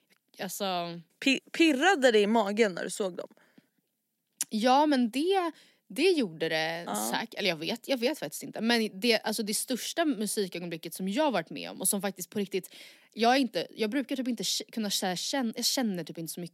Alltså. Pi- pirrade det i magen när du såg dem? Ja men det det gjorde det uh-huh. säkert, eller jag vet, jag vet faktiskt inte. Men det, alltså det största musikögonblicket som jag varit med om och som faktiskt på riktigt, jag, inte, jag brukar typ inte k- kunna känna, jag känner typ inte så